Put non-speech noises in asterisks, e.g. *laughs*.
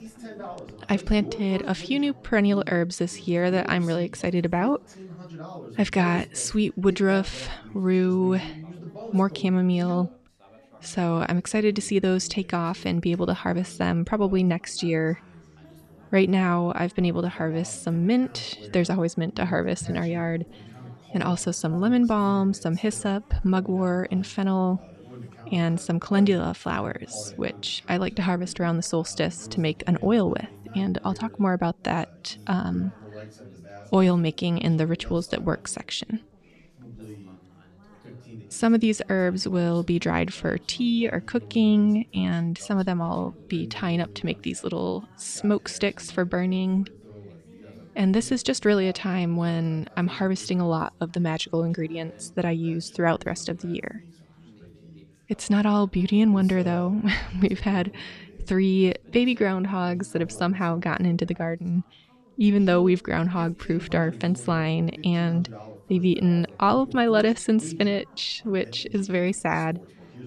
I've planted a few new perennial herbs this year that I'm really excited about i've got sweet woodruff rue more chamomile so i'm excited to see those take off and be able to harvest them probably next year right now i've been able to harvest some mint there's always mint to harvest in our yard and also some lemon balm some hyssop mugwort and fennel and some calendula flowers which i like to harvest around the solstice to make an oil with and i'll talk more about that um Oil making in the rituals that work section. Some of these herbs will be dried for tea or cooking, and some of them I'll be tying up to make these little smoke sticks for burning. And this is just really a time when I'm harvesting a lot of the magical ingredients that I use throughout the rest of the year. It's not all beauty and wonder though. *laughs* We've had three baby groundhogs that have somehow gotten into the garden. Even though we've groundhog proofed our fence line and they've eaten all of my lettuce and spinach, which is very sad,